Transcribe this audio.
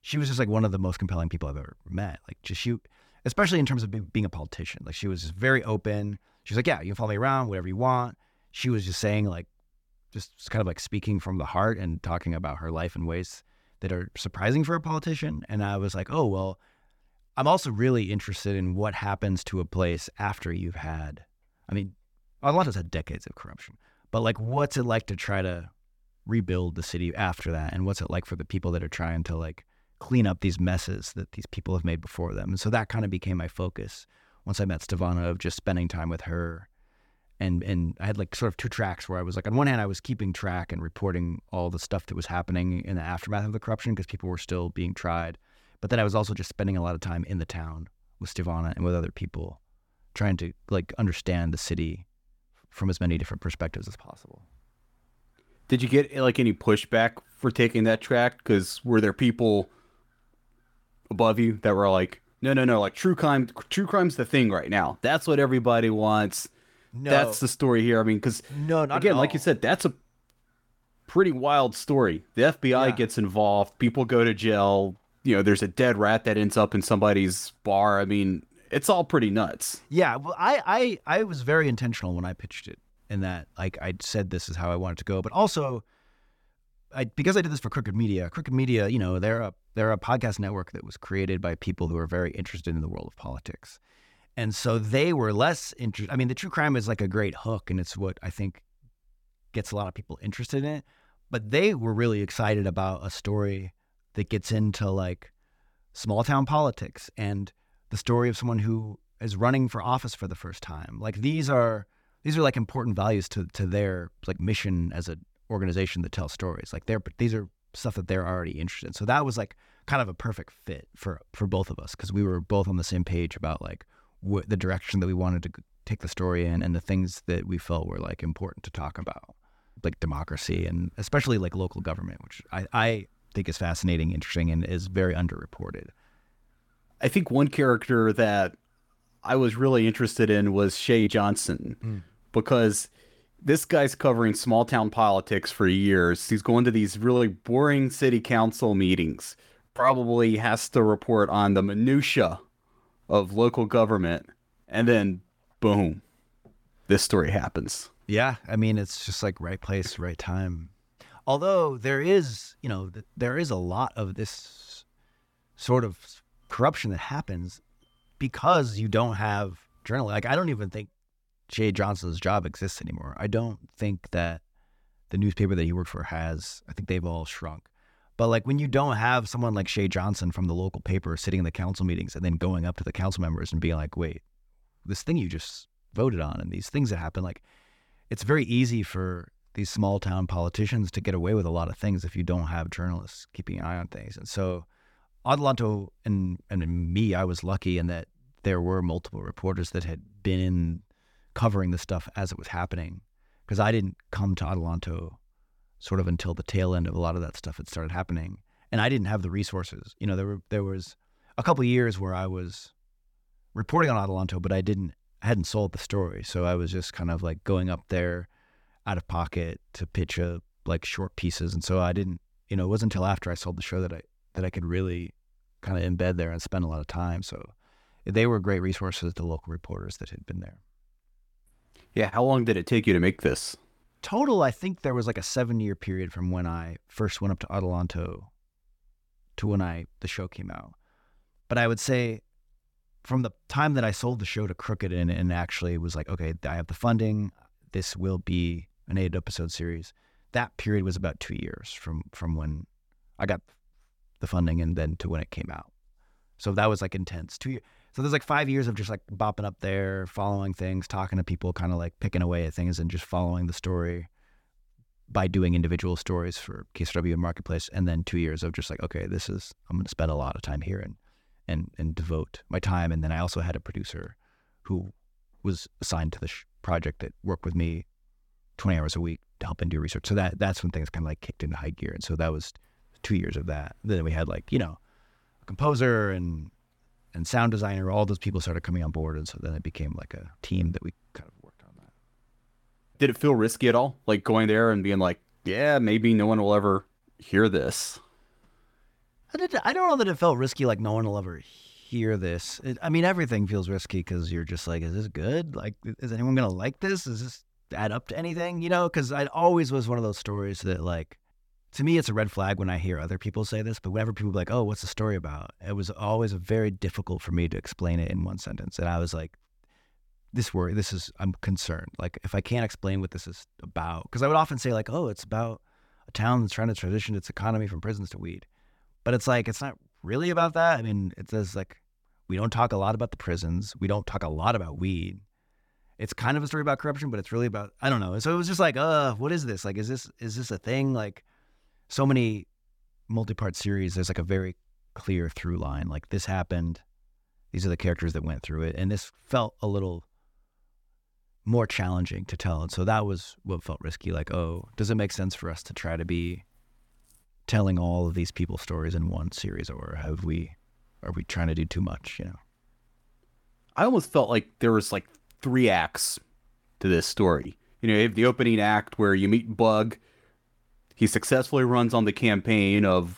She was just, like, one of the most compelling people I've ever met. Like, just you... Especially in terms of being a politician. Like, she was just very open. She was like, yeah, you can follow me around, whatever you want. She was just saying, like, just kind of, like, speaking from the heart and talking about her life in ways that are surprising for a politician. And I was like, oh, well, I'm also really interested in what happens to a place after you've had... I mean, a lot of us decades of corruption. But, like, what's it like to try to... Rebuild the city after that, and what's it like for the people that are trying to like clean up these messes that these people have made before them? And so that kind of became my focus once I met Stavana, of just spending time with her, and and I had like sort of two tracks where I was like, on one hand, I was keeping track and reporting all the stuff that was happening in the aftermath of the corruption because people were still being tried, but then I was also just spending a lot of time in the town with Stavana and with other people, trying to like understand the city from as many different perspectives as possible. Did you get like any pushback for taking that track? Because were there people above you that were like, "No, no, no!" Like true crime, true crime's the thing right now. That's what everybody wants. No. that's the story here. I mean, because no, not again, like all. you said, that's a pretty wild story. The FBI yeah. gets involved. People go to jail. You know, there's a dead rat that ends up in somebody's bar. I mean, it's all pretty nuts. Yeah. Well, I, I, I was very intentional when I pitched it. In that, like I said, this is how I wanted it to go. But also, I because I did this for Crooked Media. Crooked Media, you know, they're a they're a podcast network that was created by people who are very interested in the world of politics, and so they were less interested. I mean, the true crime is like a great hook, and it's what I think gets a lot of people interested in it. But they were really excited about a story that gets into like small town politics and the story of someone who is running for office for the first time. Like these are. These are like important values to, to their like mission as an organization that tells stories. Like they're, these are stuff that they're already interested in. So that was like kind of a perfect fit for for both of us because we were both on the same page about like what, the direction that we wanted to take the story in and the things that we felt were like important to talk about, like democracy and especially like local government, which I I think is fascinating, interesting, and is very underreported. I think one character that I was really interested in was Shay Johnson. Mm. Because this guy's covering small town politics for years. He's going to these really boring city council meetings, probably has to report on the minutiae of local government. And then, boom, this story happens. Yeah. I mean, it's just like right place, right time. Although there is, you know, there is a lot of this sort of corruption that happens because you don't have journalists. Like, I don't even think. Jay Johnson's job exists anymore. I don't think that the newspaper that he worked for has I think they've all shrunk. But like when you don't have someone like Shay Johnson from the local paper sitting in the council meetings and then going up to the council members and being like, wait, this thing you just voted on and these things that happen, like it's very easy for these small town politicians to get away with a lot of things if you don't have journalists keeping an eye on things. And so Adelanto and and me, I was lucky in that there were multiple reporters that had been in covering the stuff as it was happening because I didn't come to Atalanto sort of until the tail end of a lot of that stuff had started happening and I didn't have the resources you know there were there was a couple of years where I was reporting on Atalanto but I didn't I hadn't sold the story so I was just kind of like going up there out of pocket to pitch a like short pieces and so I didn't you know it wasn't until after I sold the show that I that I could really kind of embed there and spend a lot of time so they were great resources to local reporters that had been there yeah, how long did it take you to make this? Total, I think there was like a seven year period from when I first went up to Adelanto to when I the show came out. But I would say from the time that I sold the show to Crooked and, and actually was like, Okay, I have the funding. This will be an eight episode series. That period was about two years from from when I got the funding and then to when it came out. So that was like intense. Two years so there's like 5 years of just like bopping up there, following things, talking to people, kind of like picking away at things and just following the story by doing individual stories for KSW and Marketplace and then 2 years of just like okay, this is I'm going to spend a lot of time here and, and and devote my time and then I also had a producer who was assigned to the sh- project that worked with me 20 hours a week to help him do research. So that that's when things kind of like kicked into high gear. And so that was 2 years of that. Then we had like, you know, a composer and and sound designer, all those people started coming on board. And so then it became like a team that we kind of worked on that. Did it feel risky at all? Like going there and being like, yeah, maybe no one will ever hear this? I, did, I don't know that it felt risky, like no one will ever hear this. It, I mean, everything feels risky because you're just like, is this good? Like, is anyone going to like this? Is this add up to anything? You know, because I always was one of those stories that like, to me it's a red flag when I hear other people say this but whenever people be like, "Oh, what's the story about?" It was always very difficult for me to explain it in one sentence. And I was like, "This worry, this is I'm concerned. Like if I can't explain what this is about because I would often say like, "Oh, it's about a town that's trying to transition its economy from prisons to weed." But it's like it's not really about that. I mean, it's just like we don't talk a lot about the prisons. We don't talk a lot about weed. It's kind of a story about corruption, but it's really about I don't know. So it was just like, "Uh, what is this? Like is this is this a thing like" So many multi part series, there's like a very clear through line. Like, this happened. These are the characters that went through it. And this felt a little more challenging to tell. And so that was what felt risky. Like, oh, does it make sense for us to try to be telling all of these people's stories in one series? Or have we, are we trying to do too much? You know, I almost felt like there was like three acts to this story. You know, you have the opening act where you meet Bug. He successfully runs on the campaign of